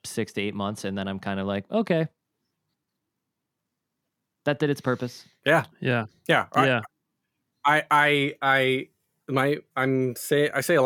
six to eight months, and then I'm kind of like, okay, that did its purpose. Yeah, yeah, yeah, All right. yeah. I I I my I'm say I say a